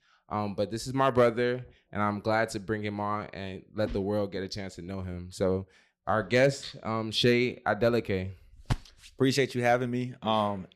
Um, but this is my brother and I'm glad to bring him on and let the world get a chance to know him. So our guest um Shay Adelake. Appreciate you having me. Um